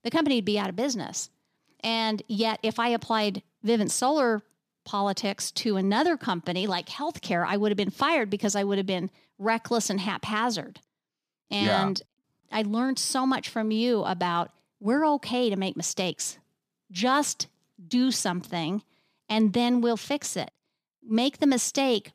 the company'd be out of business and yet if i applied vivent solar politics to another company like healthcare i would have been fired because i would have been reckless and haphazard and yeah. I learned so much from you about we're okay to make mistakes. Just do something and then we'll fix it. Make the mistake,